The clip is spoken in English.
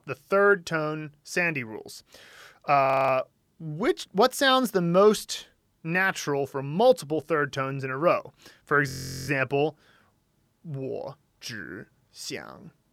the third tone sandy rules. Uh, which what sounds the most natural for multiple third tones in a row? For example, 我只想,